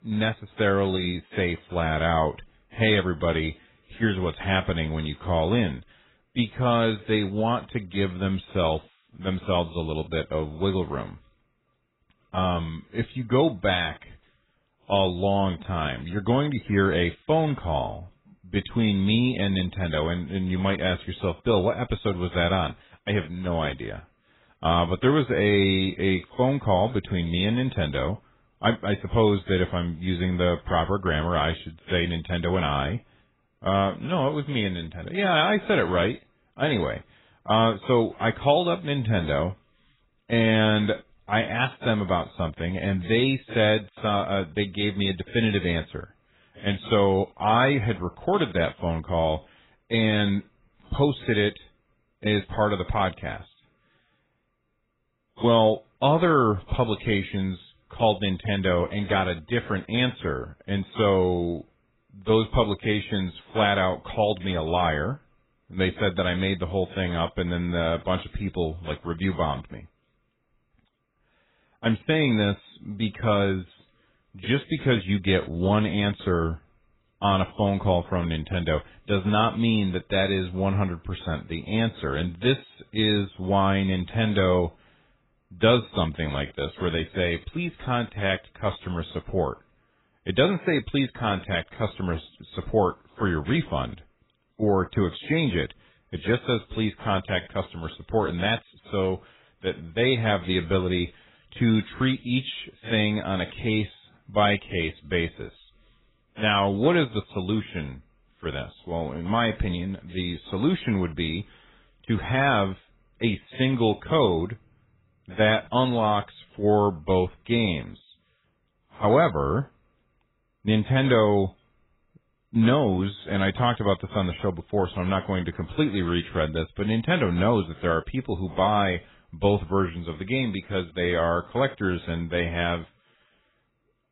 necessarily say flat out, hey, everybody, here's what's happening when you call in, because they want to give themself, themselves a little bit of wiggle room. Um, if you go back a long time, you're going to hear a phone call. Between me and Nintendo, and, and you might ask yourself, Bill, what episode was that on? I have no idea. Uh, but there was a, a phone call between me and Nintendo. I, I suppose that if I'm using the proper grammar, I should say Nintendo and I. Uh, no, it was me and Nintendo. Yeah, I said it right. Anyway, uh, so I called up Nintendo and I asked them about something, and they said uh, they gave me a definitive answer. And so I had recorded that phone call and posted it as part of the podcast. Well, other publications called Nintendo and got a different answer. And so those publications flat out called me a liar. They said that I made the whole thing up, and then a the bunch of people like review bombed me. I'm saying this because. Just because you get one answer on a phone call from Nintendo does not mean that that is 100% the answer. And this is why Nintendo does something like this, where they say, please contact customer support. It doesn't say, please contact customer support for your refund or to exchange it. It just says, please contact customer support. And that's so that they have the ability to treat each thing on a case. By case basis. Now, what is the solution for this? Well, in my opinion, the solution would be to have a single code that unlocks for both games. However, Nintendo knows, and I talked about this on the show before, so I'm not going to completely retread this, but Nintendo knows that there are people who buy both versions of the game because they are collectors and they have.